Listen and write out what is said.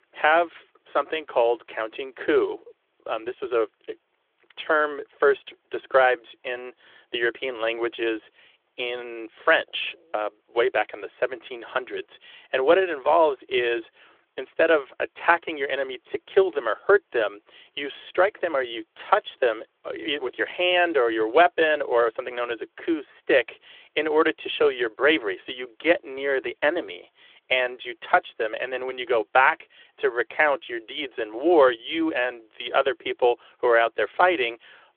have something called counting coup. Um, this was a term first described in the European languages. In French, uh, way back in the 1700s. And what it involves is instead of attacking your enemy to kill them or hurt them, you strike them or you touch them with your hand or your weapon or something known as a coup stick in order to show your bravery. So you get near the enemy and you touch them. And then when you go back to recount your deeds in war, you and the other people who are out there fighting.